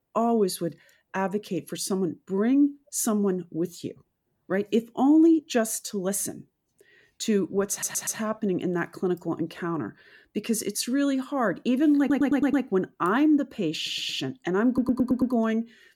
always would advocate for someone bring someone with you right if only just to listen to what's happening in that clinical encounter because it's really hard even like when i'm the patient and i'm going